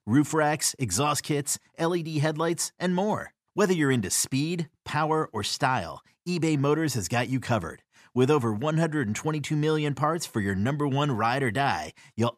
roof racks, exhaust kits, LED headlights, and more. Whether you're into speed, power, or style, eBay Motors has got you covered. With over 122 million parts for your number one ride or die, you'll